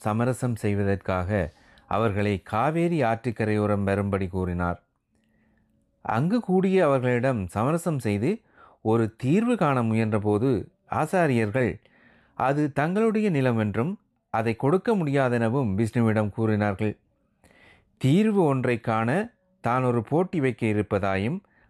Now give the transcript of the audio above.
சமரசம் செய்வதற்காக அவர்களை காவேரி ஆற்றுக்கரையோரம் வரும்படி கூறினார் அங்கு கூடிய அவர்களிடம் சமரசம் செய்து ஒரு தீர்வு காண முயன்றபோது ஆசாரியர்கள் அது தங்களுடைய நிலம் என்றும் அதை கொடுக்க முடியாதெனவும் விஷ்ணுவிடம் கூறினார்கள் தீர்வு ஒன்றை காண தான் ஒரு போட்டி வைக்க இருப்பதாயும்